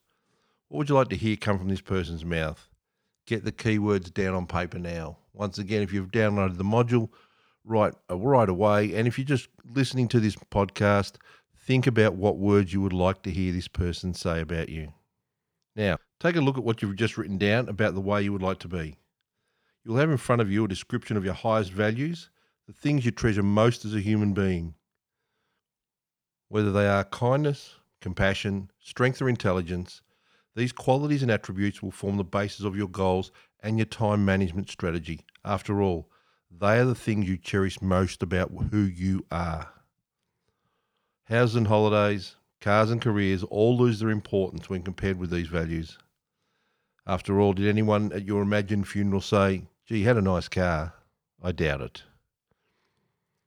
What would you like to hear come from this person's mouth? Get the keywords down on paper now. Once again, if you've downloaded the module, write right away. And if you're just listening to this podcast, think about what words you would like to hear this person say about you. Now, take a look at what you've just written down about the way you would like to be. You'll have in front of you a description of your highest values, the things you treasure most as a human being. Whether they are kindness, compassion, strength or intelligence. These qualities and attributes will form the basis of your goals and your time management strategy. After all, they are the things you cherish most about who you are. Houses and holidays, cars and careers all lose their importance when compared with these values. After all, did anyone at your imagined funeral say, Gee, you had a nice car? I doubt it.